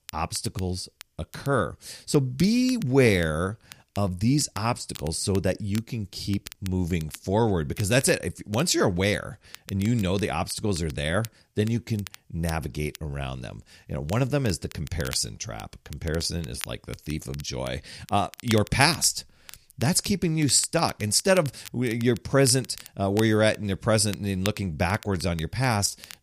Obstacles occur. So beware of these obstacles so that you can keep moving forward. Because that's it. If once you're aware and you know the obstacles are there, then you can navigate around them. You know, one of them is the comparison trap. Comparison is like the thief of joy. Uh, your past. That's keeping you stuck. Instead of your present, uh, where you're at in your present and then looking backwards on your past,